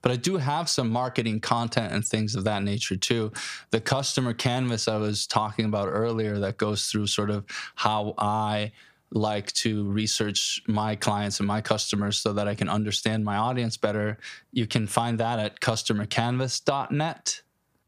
But I do have some marketing content and things of that nature too. The customer canvas I was talking about earlier that goes through sort of how I like to research my clients and my customers so that I can understand my audience better. You can find that at customercanvas.net.